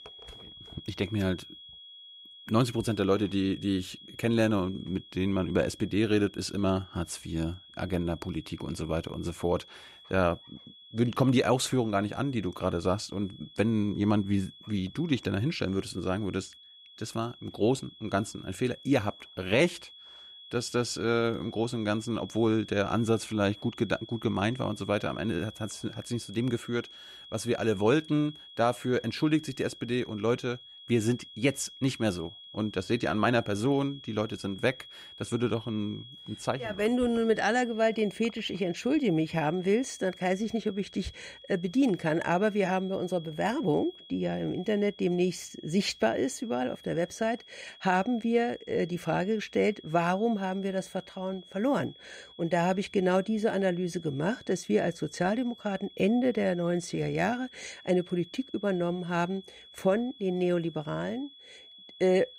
Ich denke mir halt, 90 Prozent der Leute, die, die ich kennenlerne und mit denen man über SPD redet, ist immer Hartz IV, Agenda, Politik und so weiter und so fort. Da ja, kommen die Ausführungen gar nicht an, die du gerade sagst. Und wenn jemand wie, wie du dich dann da hinstellen würdest und sagen würdest, das war im Großen und Ganzen ein Fehler, ihr habt recht dass das äh, im Großen und Ganzen, obwohl der Ansatz vielleicht gut, ged- gut gemeint war und so weiter, am Ende hat es nicht zu dem geführt, was wir alle wollten. Dafür entschuldigt sich die SPD und Leute, wir sind jetzt nicht mehr so. Und das seht ihr an meiner Person, die Leute sind weg. Das würde doch ein, ein Zeichen Ja, machen. wenn du nun mit aller Gewalt den Fetisch, ich entschuldige mich haben willst, dann weiß ich nicht, ob ich dich bedienen kann. Aber wir haben bei unserer Bewerbung, die ja im Internet demnächst sichtbar ist, überall auf der Website, haben wir die Frage gestellt, warum haben wir das Vertrauen verloren? Und da habe ich genau diese Analyse gemacht, dass wir als Sozialdemokraten Ende der 90er Jahre eine Politik übernommen haben von den Neoliberalen,